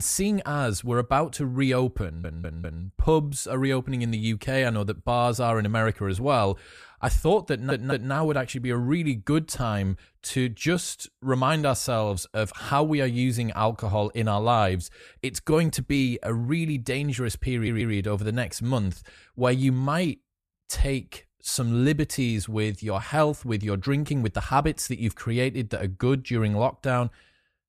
seeing as we're about to reopen, pubs are reopening in the UK, I know that bars are in America as well. I thought that now would actually be a really good time to just remind ourselves of how we are using alcohol in our lives. It's going to be a really dangerous period over the next month where you might take some liberties with your health, with your drinking, with the habits that you've created that are good during lockdown.